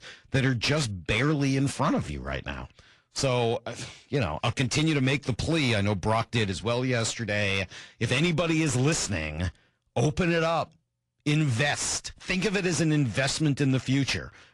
that are just barely in front of you right now so you know I'll continue to make the plea I know Brock did as well yesterday if anybody is listening open it up invest think of it as an investment in the future